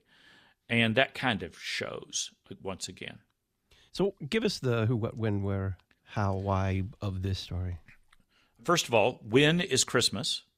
And that kind of shows once again. So give us the who, what, when, where. How, why of this story? First of all, when is Christmas?